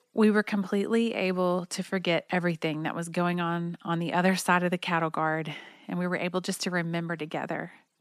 we were completely able to forget everything that was going on on the other side of the cattle guard. And we were able just to remember together